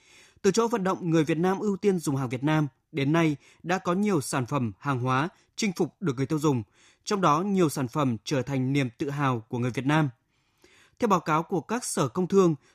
Từ chỗ vận động người Việt Nam ưu tiên dùng hàng Việt Nam Đến nay đã có nhiều sản phẩm hàng hóa chinh phục được người tiêu dùng, trong đó nhiều sản phẩm trở thành niềm tự hào của người Việt Nam. Theo báo cáo của các sở công thương,